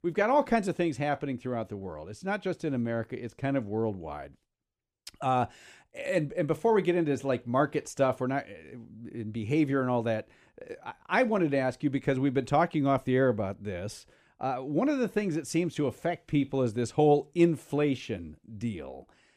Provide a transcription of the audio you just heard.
we've got all kinds of things happening throughout the world it's not just in america it's kind of worldwide uh, and and before we get into this like market stuff we're not in behavior and all that I wanted to ask you because we've been talking off the air about this. Uh, one of the things that seems to affect people is this whole inflation deal.